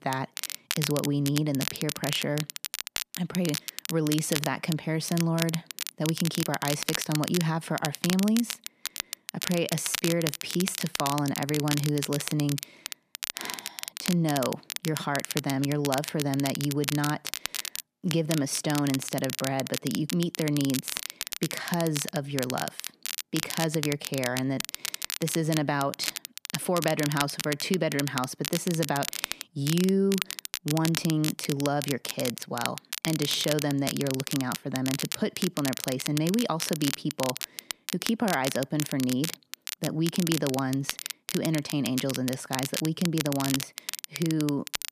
that is what we need and the peer pressure. I pray release of that comparison, Lord, that we can keep our eyes fixed on what you have for our families. I pray a spirit of peace to fall on everyone who is listening to know your heart for them, your love for them, that you would not give them a stone instead of bread, but that you meet their needs because of your love, because of your care, and that this isn't about a four bedroom house or a two bedroom house, but this is about you wanting to love your kids well and to show them that you're looking out for them and to put people in their place. And may we also be people. Who keep our eyes open for need, that we can be the ones who entertain angels in disguise, that we can be the ones who